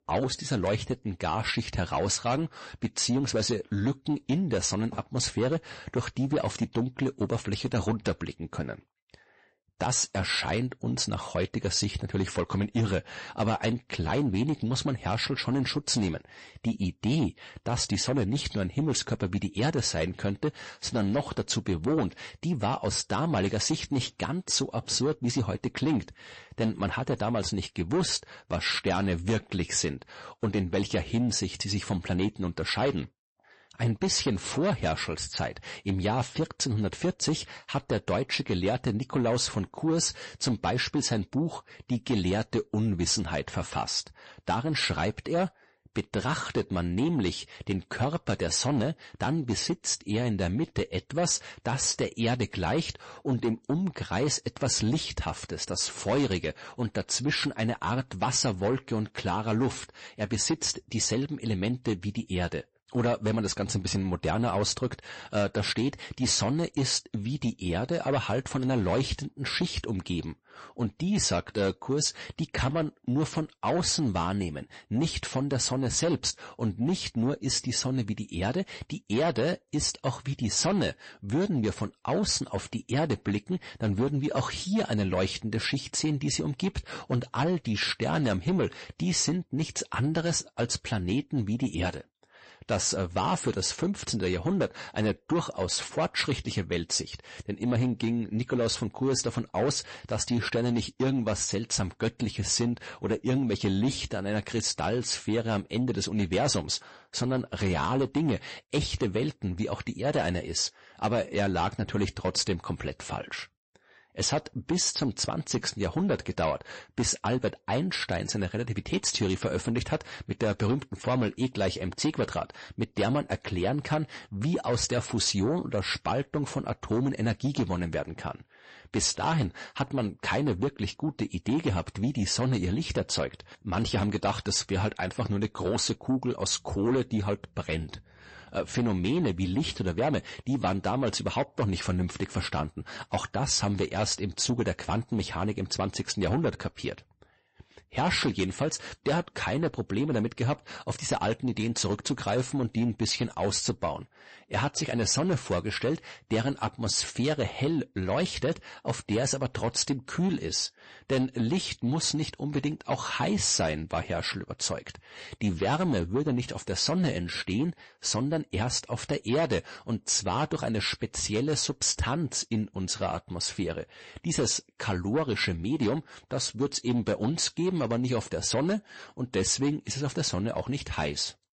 aus dieser leuchteten Garschicht herausragen, beziehungsweise Lücken in der Sonnenatmosphäre, durch die wir auf die dunkle Oberfläche darunter blicken können. Das erscheint uns nach heutiger Sicht natürlich vollkommen irre. Aber ein klein wenig muss man Herschel schon in Schutz nehmen. Die Idee, dass die Sonne nicht nur ein Himmelskörper wie die Erde sein könnte, sondern noch dazu bewohnt, die war aus damaliger Sicht nicht ganz so absurd, wie sie heute klingt. Denn man hatte ja damals nicht gewusst, was Sterne wirklich sind und in welcher Hinsicht sie sich vom Planeten unterscheiden. Ein bisschen vor Zeit, im Jahr 1440, hat der deutsche Gelehrte Nikolaus von Kurs zum Beispiel sein Buch Die gelehrte Unwissenheit verfasst. Darin schreibt er, betrachtet man nämlich den Körper der Sonne, dann besitzt er in der Mitte etwas, das der Erde gleicht und im Umkreis etwas Lichthaftes, das Feurige und dazwischen eine Art Wasserwolke und klarer Luft. Er besitzt dieselben Elemente wie die Erde. Oder wenn man das Ganze ein bisschen moderner ausdrückt, äh, da steht, die Sonne ist wie die Erde, aber halt von einer leuchtenden Schicht umgeben. Und die, sagt äh, Kurs, die kann man nur von außen wahrnehmen, nicht von der Sonne selbst. Und nicht nur ist die Sonne wie die Erde, die Erde ist auch wie die Sonne. Würden wir von außen auf die Erde blicken, dann würden wir auch hier eine leuchtende Schicht sehen, die sie umgibt. Und all die Sterne am Himmel, die sind nichts anderes als Planeten wie die Erde. Das war für das 15. Jahrhundert eine durchaus fortschrittliche Weltsicht, denn immerhin ging Nikolaus von Kurs davon aus, dass die Sterne nicht irgendwas seltsam Göttliches sind oder irgendwelche Lichter an einer Kristallsphäre am Ende des Universums, sondern reale Dinge, echte Welten, wie auch die Erde einer ist. Aber er lag natürlich trotzdem komplett falsch. Es hat bis zum 20. Jahrhundert gedauert, bis Albert Einstein seine Relativitätstheorie veröffentlicht hat, mit der berühmten Formel E gleich mc2, mit der man erklären kann, wie aus der Fusion oder Spaltung von Atomen Energie gewonnen werden kann. Bis dahin hat man keine wirklich gute Idee gehabt, wie die Sonne ihr Licht erzeugt. Manche haben gedacht, das wäre halt einfach nur eine große Kugel aus Kohle, die halt brennt. Äh, Phänomene wie Licht oder Wärme, die waren damals überhaupt noch nicht vernünftig verstanden. Auch das haben wir erst im Zuge der Quantenmechanik im zwanzigsten Jahrhundert kapiert. Herschel jedenfalls, der hat keine Probleme damit gehabt, auf diese alten Ideen zurückzugreifen und die ein bisschen auszubauen. Er hat sich eine Sonne vorgestellt, deren Atmosphäre hell leuchtet, auf der es aber trotzdem kühl ist. Denn Licht muss nicht unbedingt auch heiß sein, war Herschel überzeugt. Die Wärme würde nicht auf der Sonne entstehen, sondern erst auf der Erde. Und zwar durch eine spezielle Substanz in unserer Atmosphäre. Dieses kalorische Medium, das wird es eben bei uns geben, aber nicht auf der Sonne und deswegen ist es auf der Sonne auch nicht heiß.